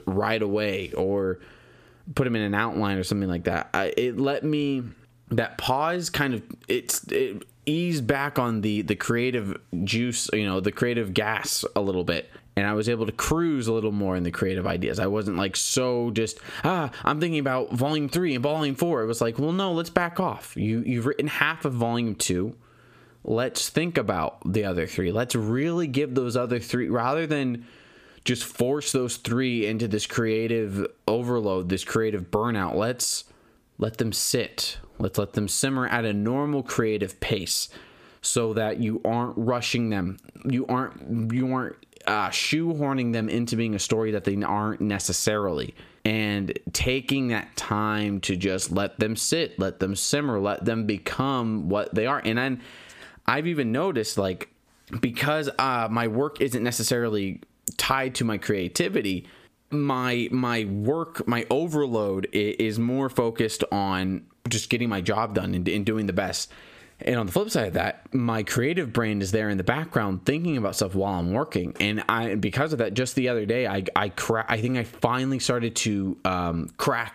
right away or put them in an outline or something like that I, it let me that pause kind of it's it eased back on the the creative juice you know the creative gas a little bit and i was able to cruise a little more in the creative ideas i wasn't like so just ah i'm thinking about volume three and volume four it was like well no let's back off you you've written half of volume two let's think about the other three let's really give those other three rather than just force those 3 into this creative overload this creative burnout let's let them sit let's let them simmer at a normal creative pace so that you aren't rushing them you aren't you aren't uh, shoehorning them into being a story that they aren't necessarily and taking that time to just let them sit let them simmer let them become what they are and then I've even noticed like because uh my work isn't necessarily tied to my creativity my my work my overload is more focused on just getting my job done and, and doing the best and on the flip side of that my creative brain is there in the background thinking about stuff while i'm working and i because of that just the other day i i cra- i think i finally started to um,